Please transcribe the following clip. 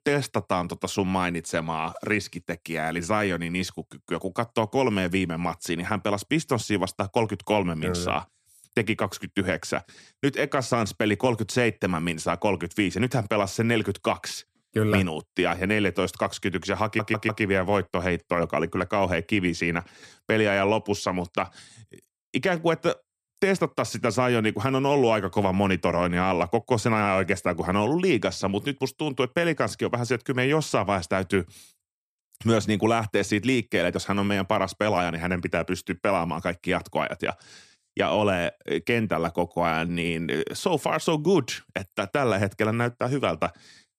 testataan tota sun mainitsemaa riskitekijää, eli Zajonin iskukykyä. Kun katsoo kolmeen viime matsiin, niin hän pelasi pistonssiin 33 minsaa, teki 29. Nyt eka Sans peli 37 minsaa, 35, nyt hän pelasi sen 42 kyllä. minuuttia ja 14 21, hakivia voittoheittoa, joka oli kyllä kauhean kivi siinä peliajan lopussa, mutta ikään kuin, että testata sitä Sajon, niin hän on ollut aika kova monitoroinnin alla koko sen ajan oikeastaan, kun hän on ollut liigassa, mutta nyt musta tuntuu, että pelikanski on vähän se, että kyllä meidän jossain vaiheessa täytyy myös lähteä siitä liikkeelle, että jos hän on meidän paras pelaaja, niin hänen pitää pystyä pelaamaan kaikki jatkoajat ja, ja ole kentällä koko ajan, niin so far so good, että tällä hetkellä näyttää hyvältä.